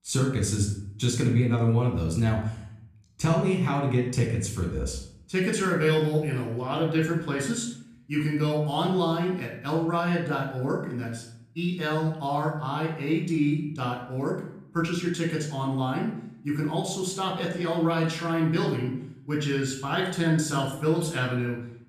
Circus is just going to be another one of those. Now, tell me how to get tickets for this. Tickets are available in a lot of different places. You can go online at elriad.org, and that's E L R I A D.org. Purchase your tickets online. You can also stop at the Elriad Shrine building, which is 510 South Phillips Avenue,